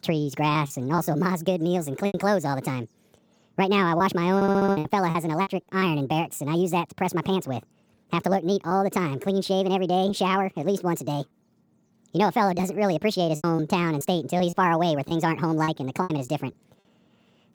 grass, and also Ma's good meals and clean clothes all the time. Right now, I wash my own, and a fellow has an electric iron in barracks, and I use that to press my pants with. Have to look neat all the time, clean shaven every day, shower at least once a day. You know a fellow doesn't really appreciate his home town and state until he's far away where things aren't home like and the climate is different.